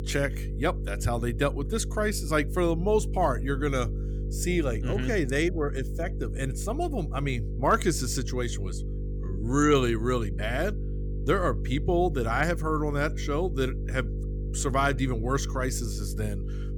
check. Yep, that's how they dealt with this crisis. Like for the most part, you're gonna see like mm-hmm. okay, they were effective. And some of them, I mean, Marcus's situation was really really bad. There are people that I have heard on that show that have survived even worse crises than